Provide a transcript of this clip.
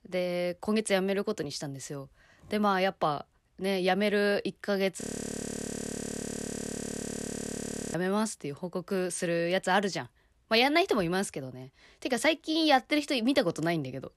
で今月辞めることにしたんですよ。でまあやっぱ、ね、辞める1ヶ月辞めますっていう報告するやつあるじゃん。まあやんない人もいますけどね。てか最近やってる人見たことないんだけど